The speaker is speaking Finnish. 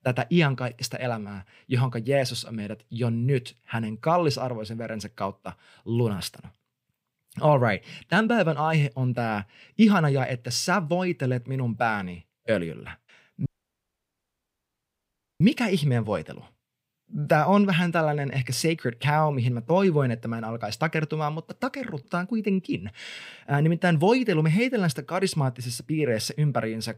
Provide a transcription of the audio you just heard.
tätä iankaikkista elämää, johonka Jeesus on meidät jo nyt hänen kallisarvoisen verensä kautta lunastanut. All right. Tämän päivän aihe on tämä ihana ja että sä voitelet minun pääni öljyllä. Mikä ihmeen voitelu? Tämä on vähän tällainen ehkä sacred cow, mihin mä toivoin, että mä en alkaisi takertumaan, mutta takerruttaan kuitenkin. Ää, nimittäin voitelu, me heitellään sitä karismaattisessa piireessä ympäriinsä